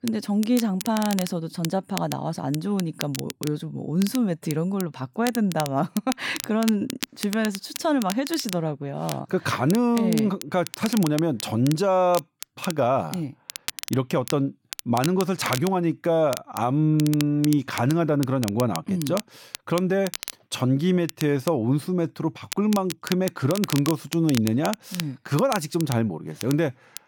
전기장판에서도 전자파가 나와서 안 좋으니까 뭐 요즘 온수 매트 이런 걸로 바꿔야 된다 막 그런 주변에서 추천을 막 해주시더라고요 그 가능 그까 네. 사실 뭐냐면 전자 파가 네. 이렇게 어떤 많은 것을 작용하니까 암이 가능하다는 그런 연구가 나왔겠죠. 음. 그런데 전기 매트에서 온수 매트로 바꿀 만큼의 그런 근거 수준은 있느냐? 네. 그건 아직 좀잘 모르겠어요. 근데